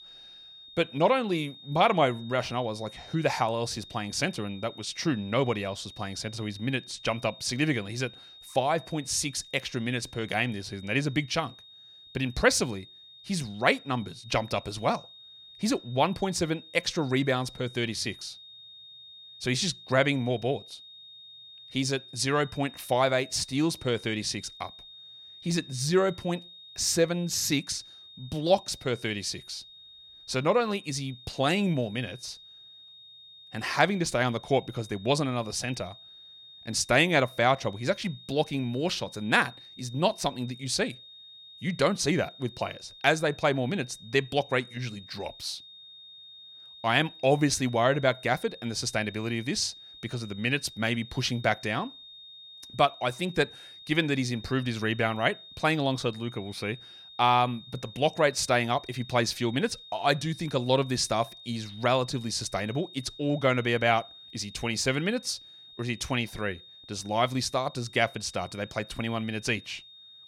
But not only, part of my rationale was like, who the hell else is playing centre? And that was true. Nobody else was playing centre. So his minutes jumped up significantly. He's at 5.6 extra minutes per game this season. That is a big chunk. But impressively, his rate numbers jumped up as well. He's at 1.7 extra rebounds per 36. So he's just grabbing more boards. He's at 0.58 steals per 36 up. He's at 0.76 blocks per 36. So, not only is he playing more minutes and having to stay on the court because there wasn't another centre and staying out of foul trouble, he's actually blocking more shots. And that is not something that you see. You don't see that with players. As they play more minutes, their block rate usually drops. I am obviously worried about Gafford and the sustainability of this because of the minutes maybe pushing back down. But I think that given that he's improved his rebound rate, playing alongside Luca, we'll see. Um, but the block rate staying up. If he plays few minutes, I do think a lot of this stuff is relatively sustainable. It's all going to be about: is he twenty-seven minutes, or is he twenty-three? Does Lively start? Does Gafford start? Do they play twenty-one minutes each?